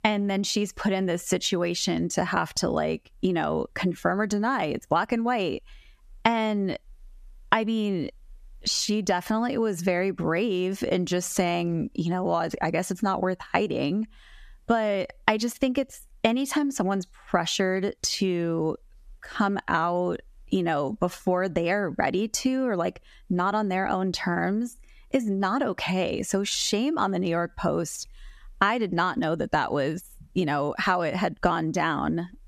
and then she's put in this situation to have to, like, you know, confirm or deny. It's black and white. And I mean, she definitely was very brave in just saying, you know, well, I guess it's not worth hiding. But I just think it's anytime someone's pressured to come out, you know, before they are ready to or like not on their own terms is not okay. So shame on the New York Post. I did not know that that was, you know, how it had gone down,